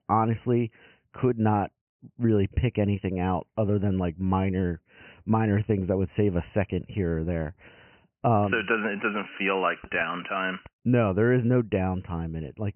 honestly could not really pick anything out other than like minor minor things that would save a second here or there um, so it doesn't—it doesn't feel like downtime. No, there is no downtime in it.